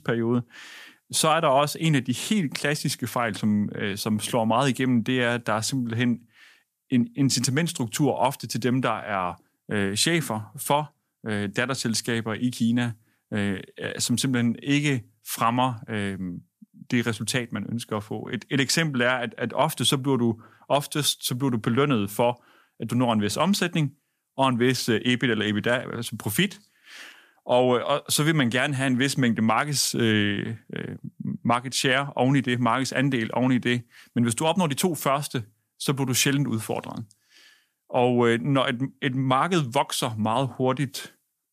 Så er der også en af de helt klassiske fejl, som, som slår meget igennem, det er, at der er simpelthen en incitamentstruktur ofte til dem, der er øh, chefer for øh, datterselskaber i Kina, øh, som simpelthen ikke fremmer øh, det resultat, man ønsker at få. Et, et eksempel er, at, at ofte så bliver du, oftest så bliver du belønnet for, at du når en vis omsætning og en vis øh, EBIT eller EBITDA, altså profit. Og, øh, og så vil man gerne have en vis mængde markeds, øh, market share oven i det, markedsandel andel oven i det. Men hvis du opnår de to første så bliver du sjældent udfordret. Og når et, et marked vokser meget hurtigt,